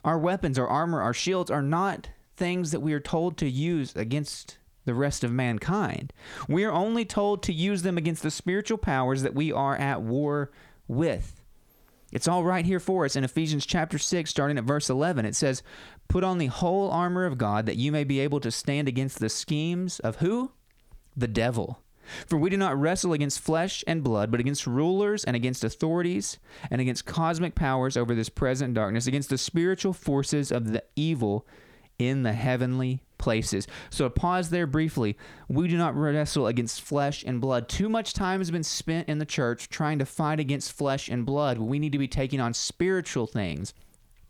Our weapons, our armor, our shields are not things that we are told to use against the rest of mankind we are only told to use them against the spiritual powers that we are at war with it's all right here for us in ephesians chapter 6 starting at verse 11 it says put on the whole armor of god that you may be able to stand against the schemes of who the devil for we do not wrestle against flesh and blood but against rulers and against authorities and against cosmic powers over this present darkness against the spiritual forces of the evil in the heavenly Places. So to pause there briefly, we do not wrestle against flesh and blood. Too much time has been spent in the church trying to fight against flesh and blood. We need to be taking on spiritual things,